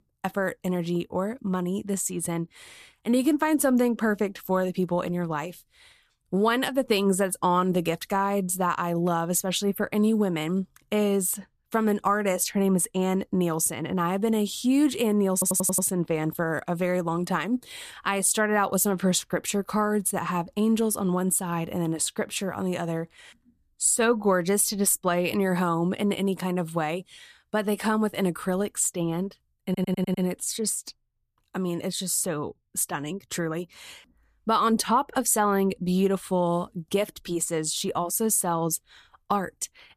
effort energy or money this season and you can find something perfect for the people in your life one of the things that's on the gift guides that i love especially for any women is from an artist her name is anne nielsen and i have been a huge anne nielsen fan for a very long time i started out with some of her scripture cards that have angels on one side and then a scripture on the other so gorgeous to display in your home in any kind of way but they come with an acrylic stand and it's just I mean, it's just so stunning, truly. But on top of selling beautiful gift pieces, she also sells art.